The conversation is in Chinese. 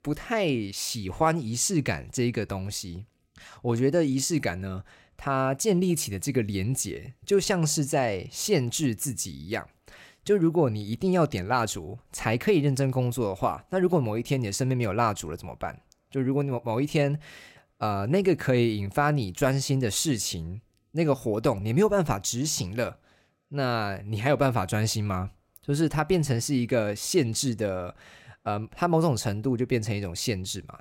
不太喜欢仪式感这一个东西。我觉得仪式感呢，它建立起的这个连结，就像是在限制自己一样。就如果你一定要点蜡烛才可以认真工作的话，那如果某一天你的身边没有蜡烛了怎么办？就如果你某某一天，呃，那个可以引发你专心的事情。那个活动你没有办法执行了，那你还有办法专心吗？就是它变成是一个限制的，呃，它某种程度就变成一种限制嘛